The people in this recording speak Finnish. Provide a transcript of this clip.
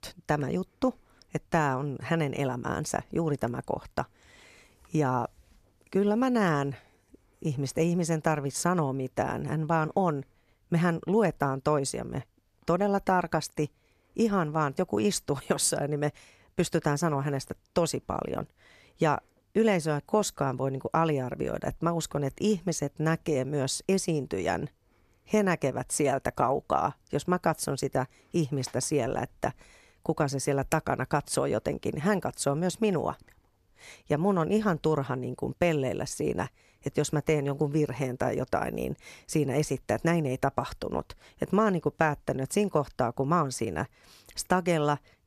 tämä juttu, että tämä on hänen elämäänsä, juuri tämä kohta. Ja kyllä mä näen, Ihmistä Ihmisen tarvitse sanoa mitään, hän vaan on. Mehän luetaan toisiamme todella tarkasti. Ihan vaan joku istuu jossain, niin me pystytään sanomaan hänestä tosi paljon. Ja yleisöä koskaan voi niinku aliarvioida. Et mä uskon, että ihmiset näkee myös esiintyjän. He näkevät sieltä kaukaa. Jos mä katson sitä ihmistä siellä, että kuka se siellä takana katsoo jotenkin, niin hän katsoo myös minua. Ja mun on ihan turha niin kuin pelleillä siinä, että jos mä teen jonkun virheen tai jotain, niin siinä esittää, että näin ei tapahtunut. Että mä oon niin kuin päättänyt että siinä kohtaa, kun mä oon siinä stagella,